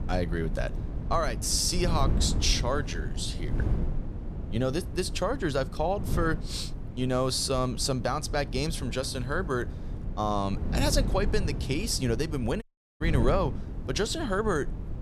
I agree with that. All right, Seahawks Chargers here. You know, this, this Chargers, I've called for, you know, some some bounce back games from Justin Herbert. Um, it hasn't quite been the case. You know, they've been winning. three in a row. But Justin Herbert